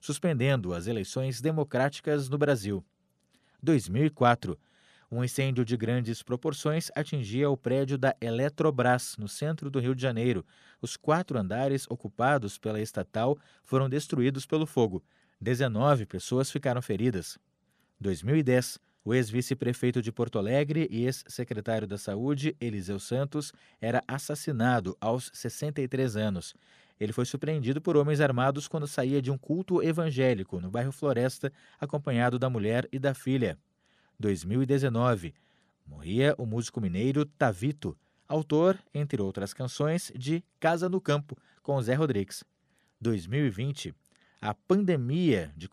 suspendendo as eleições democráticas no Brasil. 2004. Um incêndio de grandes proporções atingia o prédio da Eletrobras, no centro do Rio de Janeiro. Os quatro andares ocupados pela estatal foram destruídos pelo fogo. Dezenove pessoas ficaram feridas. 2010. O ex-vice-prefeito de Porto Alegre e ex-secretário da Saúde, Eliseu Santos, era assassinado aos 63 anos. Ele foi surpreendido por homens armados quando saía de um culto evangélico no bairro Floresta, acompanhado da mulher e da filha. 2019, morria o músico mineiro Tavito, autor, entre outras canções, de Casa no Campo com Zé Rodrigues. 2020, a pandemia de